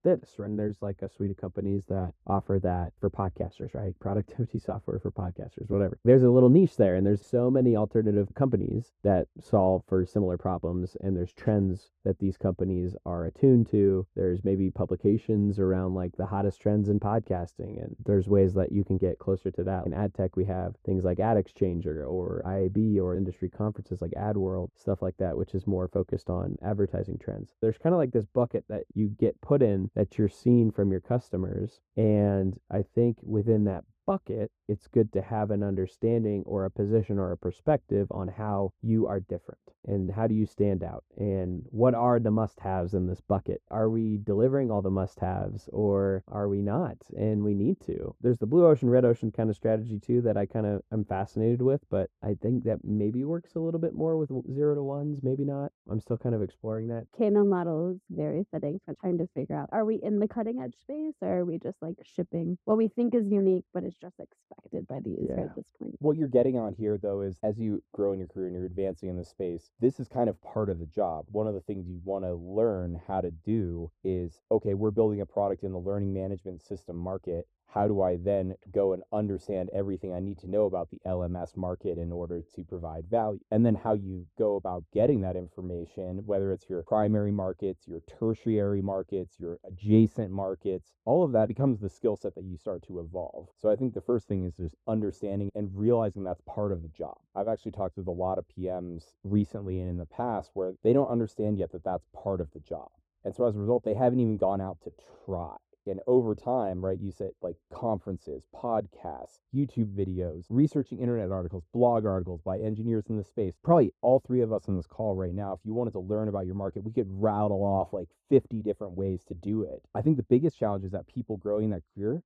this. And there's like a suite of companies that offer that for podcasters, right? Productivity software for podcasters, whatever. There's a little niche there. And there's so many alternative companies that solve for similar problems. And there's trends that these companies are attuned to. There's maybe publications around like the hottest trends in podcasting. And there's ways that you can get closer to that. In ad tech, we have things like Ad Exchanger or IAB or industry conferences like AdWorld, stuff like that, which is more focused on advertising trends. There's kind of like this bucket that you get put in that you're seeing from your customers. And I think within that bucket, it's good to have an understanding or a position or a perspective on how you are different and how do you stand out and what are the must-haves in this bucket? Are we delivering all the must-haves or are we not? And we need to. There's the blue ocean, red ocean kind of strategy too that I kind of am fascinated with, but I think that maybe works a little bit more with zero to ones, maybe not. I'm still kind of exploring that. model models, very fitting for trying to figure out, are we in the cutting edge space or are we just like shipping? What we think is unique, but it's just expected by these at yeah. right this point. What you're getting on here, though, is as you grow in your career and you're advancing in the space, this is kind of part of the job. One of the things you want to learn how to do is okay. We're building a product in the learning management system market. How do I then go and understand everything I need to know about the LMS market in order to provide value? And then how you go about getting that information, whether it's your primary markets, your tertiary markets, your adjacent markets, all of that becomes the skill set that you start to evolve. So I think the first thing is just understanding and realizing that's part of the job. I've actually talked with a lot of PMs recently and in the past where they don't understand yet that that's part of the job. And so as a result, they haven't even gone out to try. And over time, right, you said like conferences, podcasts, YouTube videos, researching internet articles, blog articles by engineers in the space. Probably all three of us on this call right now, if you wanted to learn about your market, we could rattle off like 50 different ways to do it. I think the biggest challenge is that people growing that career